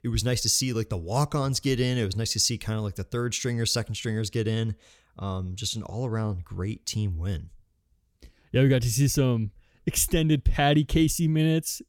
it was nice to see like the walk-ons get in. It was nice to see kind of like the third stringers, second stringers get in. Um, just an all-around great team win. Yeah, we got to see some extended Patty Casey minutes,